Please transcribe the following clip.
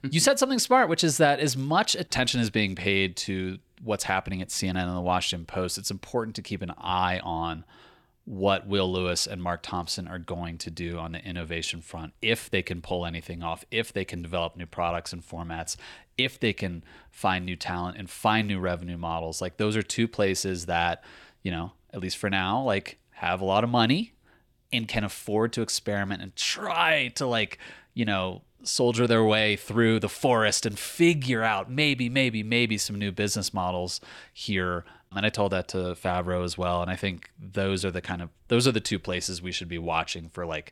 you said something smart, which is that as much attention is being paid to what's happening at CNN and the Washington Post, it's important to keep an eye on what will lewis and mark thompson are going to do on the innovation front if they can pull anything off if they can develop new products and formats if they can find new talent and find new revenue models like those are two places that you know at least for now like have a lot of money and can afford to experiment and try to like you know soldier their way through the forest and figure out maybe maybe maybe some new business models here and I told that to Favreau as well, and I think those are the kind of those are the two places we should be watching for, like